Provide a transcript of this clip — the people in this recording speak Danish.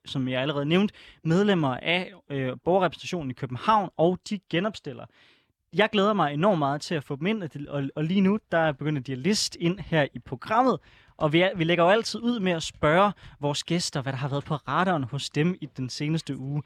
som jeg allerede nævnt, medlemmer af borgerrepræsentationen i København, og de genopstiller. Jeg glæder mig enormt meget til at få dem ind, og lige nu der er de begyndt at de liste ind her i programmet. Og vi, er, vi lægger jo altid ud med at spørge vores gæster, hvad der har været på radaren hos dem i den seneste uge.